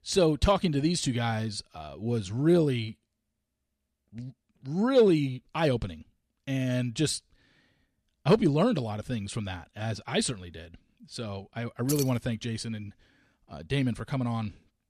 So talking to these two guys uh, was really, really eye opening. And just, I hope you learned a lot of things from that, as I certainly did. So I, I really want to thank Jason and uh, Damon for coming on.